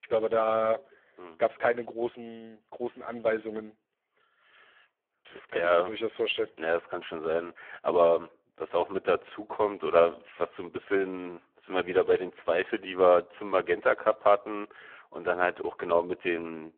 glaube, da hm. gab es keine großen, großen Anweisungen. Das kann ja, ich mir durchaus vorstellen. Ja, das kann schon sein, aber was auch mit dazu kommt oder was so ein bisschen, sind wir wieder bei den Zweifeln, die wir zum Magenta Cup hatten und dann halt auch genau mit den